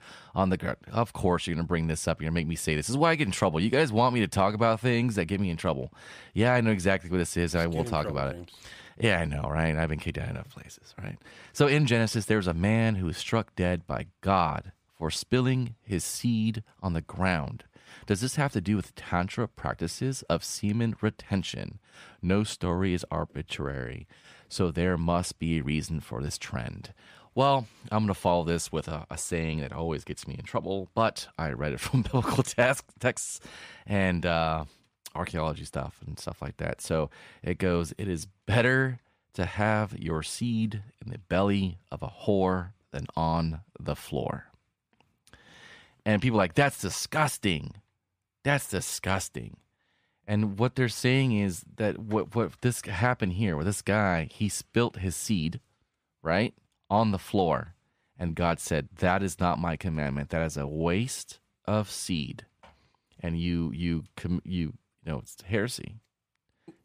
on the ground. Of course, you're going to bring this up. You're going to make me say this. this. Is why I get in trouble. You guys want me to talk about things that get me in trouble? Yeah, I know exactly what this is. And I will talk about things. it. Yeah, I know, right? I've been kicked out enough places, right? So in Genesis, there's a man who is struck dead by God for spilling his seed on the ground. Does this have to do with tantra practices of semen retention? No story is arbitrary, so there must be a reason for this trend. Well, I'm going to follow this with a, a saying that always gets me in trouble, but I read it from biblical texts and. uh archaeology stuff and stuff like that. So it goes it is better to have your seed in the belly of a whore than on the floor. And people are like that's disgusting. That's disgusting. And what they're saying is that what what this happened here with this guy, he spilt his seed, right? on the floor. And God said that is not my commandment. That is a waste of seed. And you you you no, it's heresy,